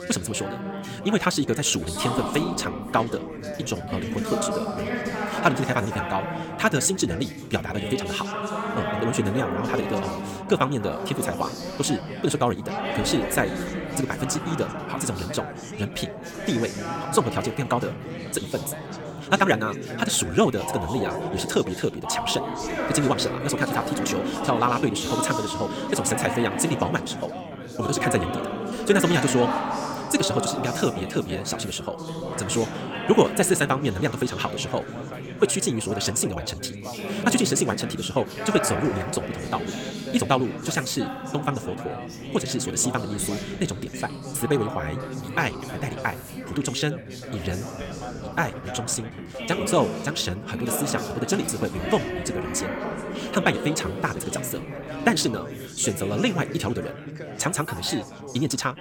为什么这么说呢？因为他是一个在属灵天分非常高的一种呃灵魂特质的人，他灵性的开发能力非常高，他的心智能力表达的也非常的好。哦，你们的文学能量，然后他的一个呃、哦，各方面的天赋才华，都是不能说高人一等，可能是在这个百分之一的好这种人种、人品、地位好综合条件非常高的这一份子。那当然呢、啊，他的属肉的这个能力啊，也是特别特别的强盛。就精力旺盛啦、啊。那时候看他踢他踢足球、跳啦啦队的时候，或唱歌的时候，那种神采飞扬、精力饱满的时候，我们都是看在眼底的。所以那时候米娅就说：“这个时候就是应该要特别特别小心的时候。”怎么说？如果在四三方面能量都非常好的时候，会趋近于所谓的神性的完成体。那趋近神性完成体的时候，就会走入两种不同的道路。一种道路就像是东方的佛陀，或者是说的西方的耶稣那种典范，慈悲为怀，以爱来带领爱，普度众生，以人以爱为中心，将宇宙、将神很多的思想、很多的真理智慧流动于这个人间，他们扮演非常大的这个角色。但是呢，选择了另外一条路的人。常常可能是，一念之差